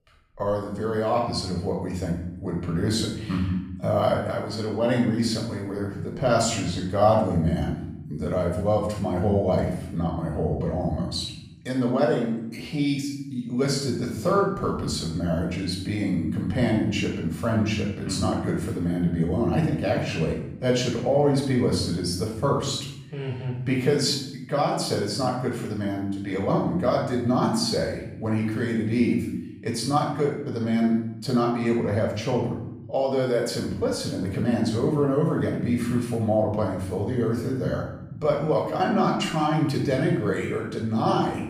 are the very opposite of what we think would produce it. Mm-hmm. Uh, i was at a wedding recently where the pastor's a godly man that i've loved my whole life not my whole but almost in the wedding he listed the third purpose of marriage as being companionship and friendship it's mm-hmm. not good for the man to be alone i think actually that should always be listed as the first mm-hmm. because god said it's not good for the man to be alone god did not say when he created eve it's not good for the man to not be able to have children Although that's implicit in the commands over and over again to be fruitful, multiply, and fill the earth are there. But look, I'm not trying to denigrate or deny